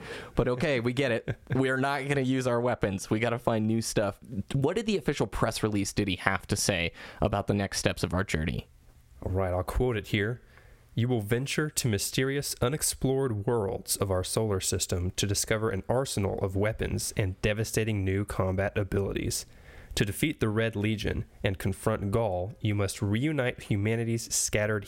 but okay, we get it. We are not going to use our weapons. We got to find new stuff. What did the official press release? Did he have to say about the next steps of our journey? All right, I'll quote it here you will venture to mysterious unexplored worlds of our solar system to discover an arsenal of weapons and devastating new combat abilities to defeat the red legion and confront gaul you must reunite humanity's scattered